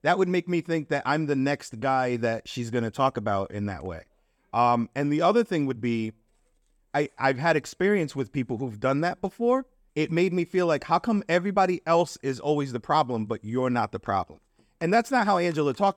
That would make me think that I'm the next guy that she's going to talk about in that way. Um, and the other thing would be I, I've had experience with people who've done that before. It made me feel like, how come everybody else is always the problem, but you're not the problem? And that's not how Angela